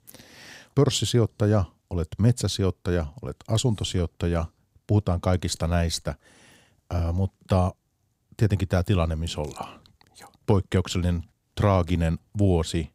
Pörssisijoittaja, olet metsäsijoittaja, olet asuntosijoittaja, puhutaan kaikista näistä, äh, mutta tietenkin tämä tilanne, missä ollaan. Poikkeuksellinen, traaginen vuosi